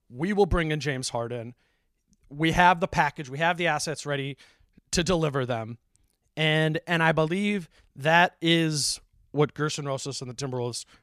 we will bring in James Harden. We have the package, we have the assets ready to deliver them. And and I believe that is what Gerson Rosas and the Timberwolves